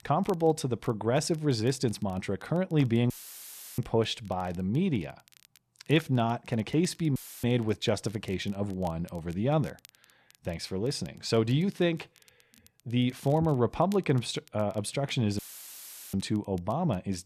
comparable to the progressive resistance mantra currently being pushed by the media? If not, can a case be made with justification of one over the other? Thanks for listening. So, do you think the former Republican obst- uh, obstructionism to Obama is